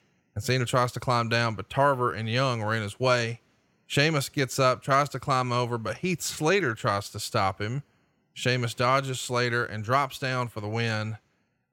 and Cena tries to climb down, but Tarver and Young are in his way. Sheamus gets up, tries to climb over, but Heath Slater tries to stop him. Sheamus dodges Slater and drops down for the win.